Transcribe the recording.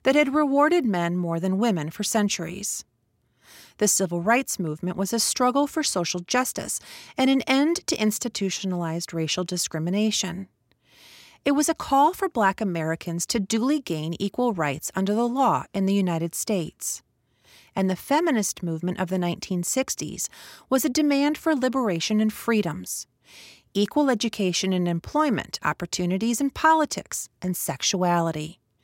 that had rewarded men more than women for centuries. The civil rights movement was a struggle for social justice and an end to institutionalized racial discrimination. It was a call for black Americans to duly gain equal rights under the law in the United States, and the feminist movement of the nineteen sixties was a demand for liberation and freedoms, equal education and employment, opportunities in politics and sexuality.